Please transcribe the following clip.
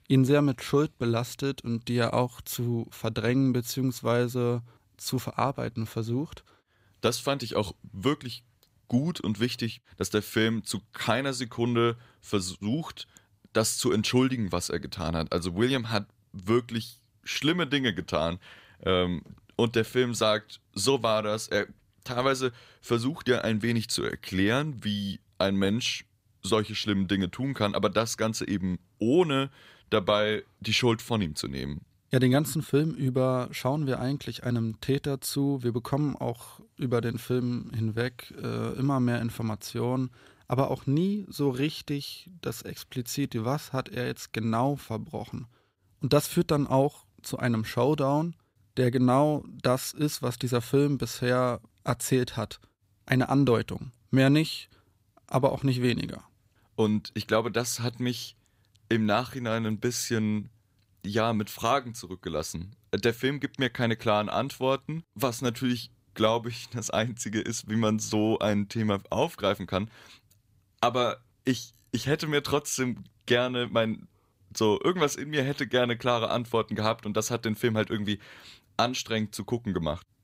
ihn sehr mit Schuld belastet und die er auch zu verdrängen bzw. zu verarbeiten versucht. Das fand ich auch wirklich gut. Gut und wichtig, dass der Film zu keiner Sekunde versucht, das zu entschuldigen, was er getan hat. Also William hat wirklich schlimme Dinge getan und der Film sagt, so war das. Er teilweise versucht ja ein wenig zu erklären, wie ein Mensch solche schlimmen Dinge tun kann, aber das Ganze eben ohne dabei die Schuld von ihm zu nehmen. Ja, den ganzen Film über schauen wir eigentlich einem Täter zu. Wir bekommen auch über den Film hinweg äh, immer mehr Informationen, aber auch nie so richtig das explizite, was hat er jetzt genau verbrochen. Und das führt dann auch zu einem Showdown, der genau das ist, was dieser Film bisher erzählt hat. Eine Andeutung. Mehr nicht, aber auch nicht weniger. Und ich glaube, das hat mich im Nachhinein ein bisschen. Ja, mit Fragen zurückgelassen. Der Film gibt mir keine klaren Antworten, was natürlich, glaube ich, das Einzige ist, wie man so ein Thema aufgreifen kann. Aber ich, ich hätte mir trotzdem gerne, mein, so irgendwas in mir hätte gerne klare Antworten gehabt und das hat den Film halt irgendwie anstrengend zu gucken gemacht.